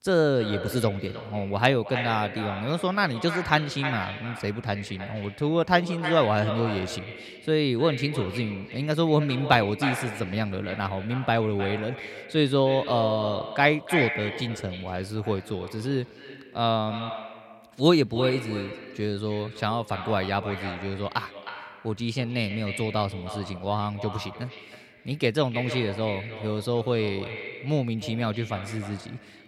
这也不是重点哦，我还有更大的地方。有人说，那你就是贪心嘛？嗯、谁不贪心、哦？我除了贪心之外，我还很有野心。所以我很清楚我自己，应该说我很明白我自己是怎么样的人，然后明白我的为人。所以说，呃，该做的进程我还是会做，只是，嗯、呃，我也不会一直觉得说想要反过来压迫自己，就是说啊，我极限内没有做到什么事情，我好像就不行了。你给这种东西的时候，有的时候会。莫名其妙去反思自己